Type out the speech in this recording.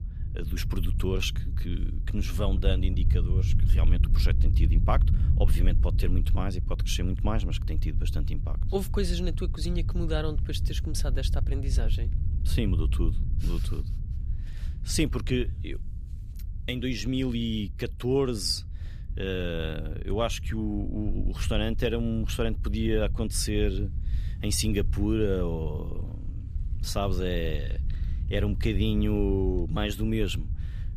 dos produtores que, que, que nos vão dando indicadores que realmente o projeto tem tido impacto. Obviamente pode ter muito mais e pode crescer muito mais, mas que tem tido bastante impacto. Houve coisas na tua cozinha que mudaram depois de teres começado esta aprendizagem? Sim, mudou tudo. Mudou tudo. Sim, porque eu, em 2014, uh, eu acho que o, o, o restaurante era um restaurante que podia acontecer em Singapura, ou... Sabes, é... Era um bocadinho mais do mesmo.